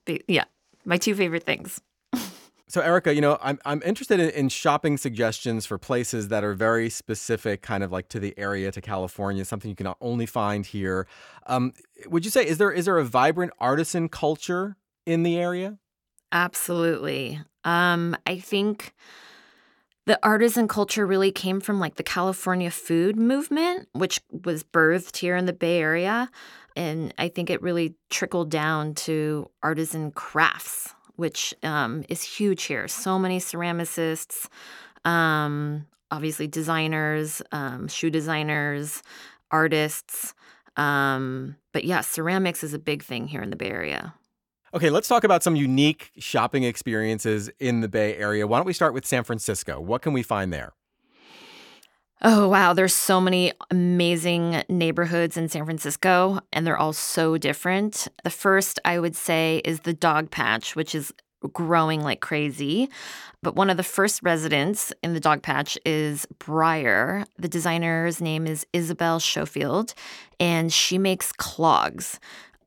Th- yeah, my two favorite things. so, Erica, you know, I'm I'm interested in, in shopping suggestions for places that are very specific, kind of like to the area, to California. Something you can only find here. Um, would you say is there is there a vibrant artisan culture in the area? Absolutely. Um, I think the artisan culture really came from like the California food movement, which was birthed here in the Bay Area. And I think it really trickled down to artisan crafts, which um, is huge here. So many ceramicists, um, obviously, designers, um, shoe designers, artists. Um, but yeah, ceramics is a big thing here in the Bay Area. Okay, let's talk about some unique shopping experiences in the Bay Area. Why don't we start with San Francisco? What can we find there? Oh wow, there's so many amazing neighborhoods in San Francisco, and they're all so different. The first I would say is the Dog Patch, which is growing like crazy. But one of the first residents in the Dog Patch is Briar. The designer's name is Isabel Schofield, and she makes clogs